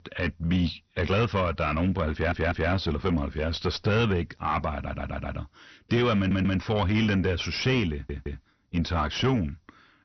at vi er glade for, at der er nogen på 70 eller 75, der stadigvæk arbejder, det er jo, at man får hele den der sociale interaktion